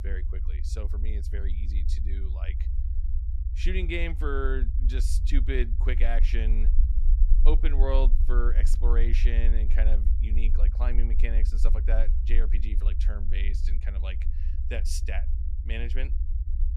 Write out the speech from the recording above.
very quickly. So for me it's very easy to do like shooting game for just stupid quick action Open world for exploration and kind of unique like climbing mechanics and stuff like that. JRPG for like term based and kind of like that stat management.